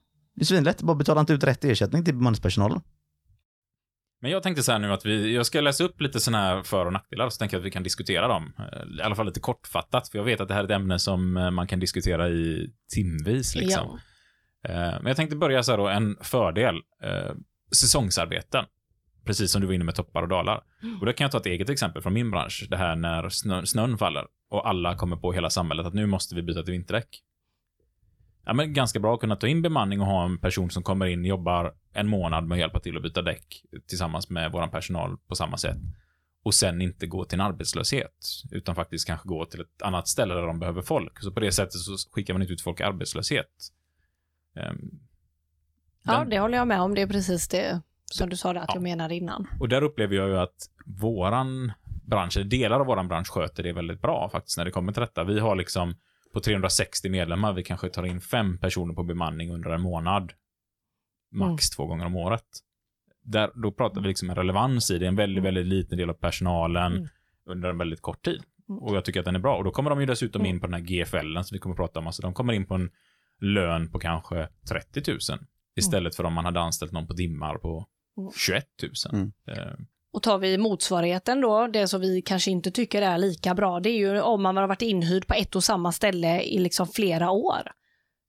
Det är svinlätt, bara betala inte ut rätt ersättning till bemanningspersonalen. Men jag tänkte så här nu att vi, jag ska läsa upp lite sådana här för och nackdelar, så tänker jag att vi kan diskutera dem. I alla fall lite kortfattat, för jag vet att det här är ett ämne som man kan diskutera i timvis liksom. Ja. Men jag tänkte börja så här då, en fördel. Säsongsarbeten. Precis som du var inne med, toppar och dalar. Och där kan jag ta ett eget exempel från min bransch. Det här när snö, snön faller och alla kommer på hela samhället att nu måste vi byta till vinterdäck. Ja, men ganska bra att kunna ta in bemanning och ha en person som kommer in, jobbar en månad med att hjälpa till att byta däck tillsammans med vår personal på samma sätt. Och sen inte gå till en arbetslöshet utan faktiskt kanske gå till ett annat ställe där de behöver folk. Så på det sättet så skickar man inte ut folk i arbetslöshet. Den... Ja, det håller jag med om. Det är precis det som du sa det, att du menar innan. Ja, och där upplever jag ju att våran bransch, delar av våran bransch sköter det väldigt bra faktiskt när det kommer till detta. Vi har liksom på 360 medlemmar, vi kanske tar in fem personer på bemanning under en månad. Max mm. två gånger om året. Där, då pratar vi liksom en relevans i det, en väldigt, väldigt liten del av personalen under en väldigt kort tid. Och jag tycker att den är bra. Och då kommer de ju dessutom mm. in på den här GFLen som vi kommer att prata om. Alltså, de kommer in på en lön på kanske 30 000. Istället mm. för om man hade anställt någon på dimmar på 21 000. Mm. Och tar vi motsvarigheten då, det som vi kanske inte tycker är lika bra, det är ju om man har varit inhyrd på ett och samma ställe i liksom flera år.